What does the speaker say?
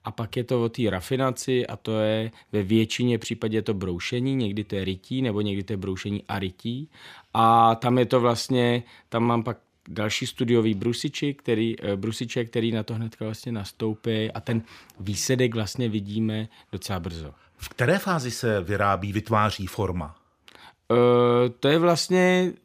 a pak je to o té rafinaci, a to je ve většině případě to broušení, někdy to je rytí, nebo někdy to je broušení a rytí. A tam je to vlastně, tam mám pak, další studiový brusiči, který, brusíče, který na to hnedka vlastně nastoupí a ten výsledek vlastně vidíme docela brzo. V které fázi se vyrábí, vytváří forma? E, to je vlastně,